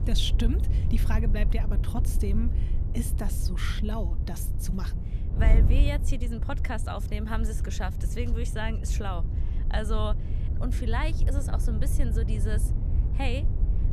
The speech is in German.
Das stimmt. Die Frage bleibt ja aber trotzdem ist das so schlau, das zu machen? Weil wir jetzt hier diesen Podcast aufnehmen, haben sie es geschafft. Deswegen würde ich sagen, ist schlau. Also, und vielleicht ist es auch so ein bisschen so: dieses: Hey,